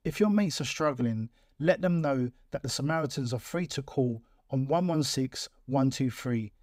If your mates are struggling, let them know that the Samaritans are free to call on 116 123.